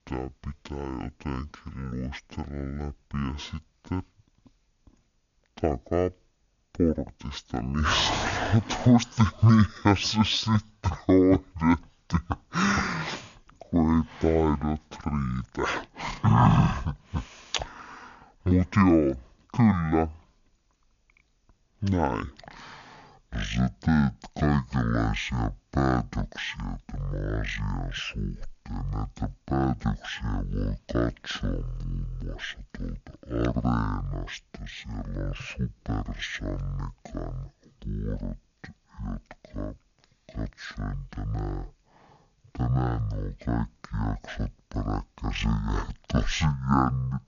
tämä pitää jotenkin luistella läpi ja sitten takaa portista niin sanotusti, niin ja se sitten hoidettiin, kun ei taidot riitä. Mutta joo, kyllä, näin. No sä teet kaikenlaisia päätöksiä tämän asian suhteen. Näitä päätöksiä voi katsoa muun muassa tuolta areenasta. Siellä on supersannikan vuorot, jotka katsoin tänään. Tänään nuo kaikki jaksot peräkkäisen jäi tosi